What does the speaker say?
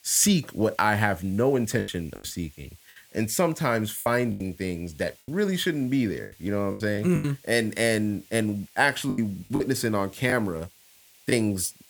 seek what i have no intention of seeking and sometimes finding things that really shouldn't be there you know what i'm saying mm-hmm. and and and actually witnessing on camera things